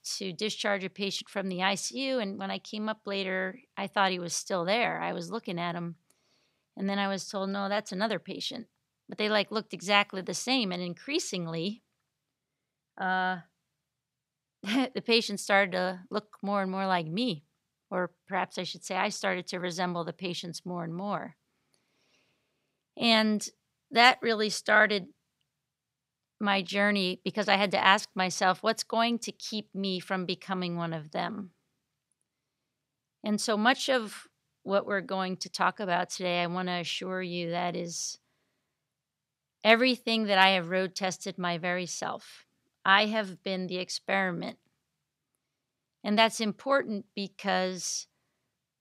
to discharge a patient from the ICU and when I came up later I thought he was still there. I was looking at him and then I was told no that's another patient but they like looked exactly the same and increasingly uh, the patient started to look more and more like me or perhaps I should say I started to resemble the patients more and more. And that really started my journey because I had to ask myself what's going to keep me from becoming one of them. And so much of what we're going to talk about today, I want to assure you that is everything that I have road tested my very self. I have been the experiment. And that's important because